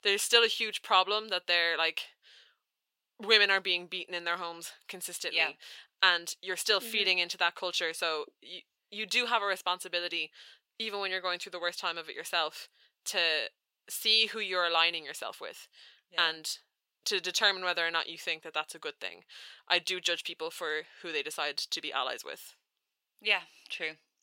there's still a huge problem that they're like, women are being beaten in their homes consistently. Yeah. And you're still feeding mm-hmm. into that culture. So you, you do have a responsibility. Even when you're going through the worst time of it yourself, to see who you're aligning yourself with, yeah. and to determine whether or not you think that that's a good thing, I do judge people for who they decide to be allies with. Yeah, true,